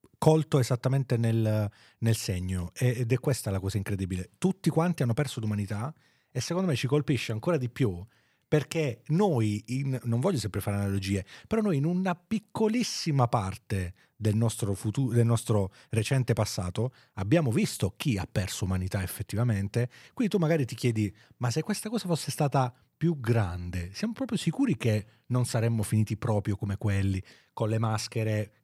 colto esattamente nel, nel segno ed è questa la cosa incredibile. Tutti quanti hanno perso l'umanità e secondo me ci colpisce ancora di più. Perché noi, in, non voglio sempre fare analogie, però noi in una piccolissima parte del nostro futuro, del nostro recente passato abbiamo visto chi ha perso umanità effettivamente. Quindi tu magari ti chiedi, ma se questa cosa fosse stata più grande, siamo proprio sicuri che non saremmo finiti proprio come quelli con le maschere